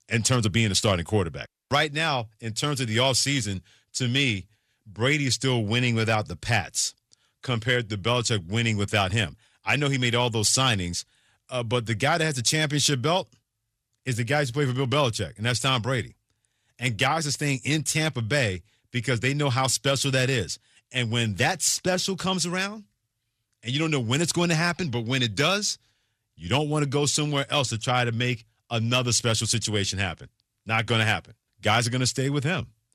in terms of being a starting quarterback. Right now, in terms of the offseason, to me Brady is still winning without the Pats compared to Belichick winning without him. I know he made all those signings, uh, but the guy that has the championship belt is the guy who's played for Bill Belichick, and that's Tom Brady. And guys are staying in Tampa Bay because they know how special that is. And when that special comes around, and you don't know when it's going to happen, but when it does, you don't want to go somewhere else to try to make another special situation happen. Not going to happen. Guys are going to stay with him.